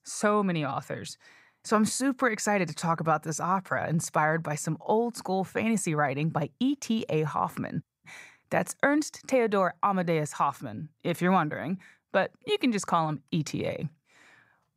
so many authors. So I'm super excited to talk about this opera inspired by some old school fantasy writing by E.T.A. Hoffman. That's Ernst Theodor Amadeus Hoffmann, if you're wondering, but you can just call him ETA.